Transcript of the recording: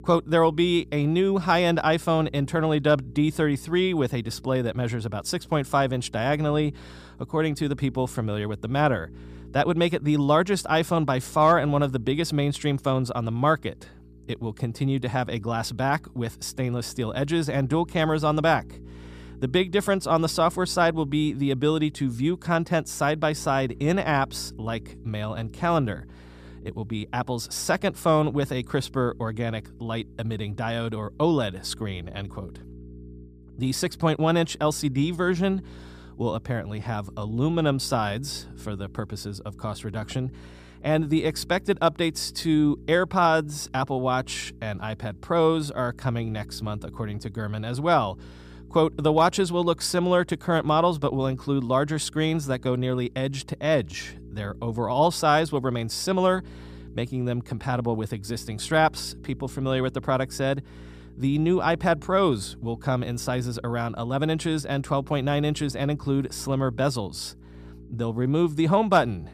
quote there will be a new high-end iphone internally dubbed d33 with a display that measures about 6.5 inch diagonally according to the people familiar with the matter that would make it the largest iphone by far and one of the biggest mainstream phones on the market it will continue to have a glass back with stainless steel edges and dual cameras on the back the big difference on the software side will be the ability to view content side by side in apps like mail and calendar it will be apple's second phone with a crispr organic light emitting diode or oled screen end quote the 6.1 inch lcd version Will apparently have aluminum sides for the purposes of cost reduction. And the expected updates to AirPods, Apple Watch, and iPad Pros are coming next month, according to Gurman as well. Quote The watches will look similar to current models, but will include larger screens that go nearly edge to edge. Their overall size will remain similar, making them compatible with existing straps, people familiar with the product said the new ipad pros will come in sizes around 11 inches and 12.9 inches and include slimmer bezels they'll remove the home button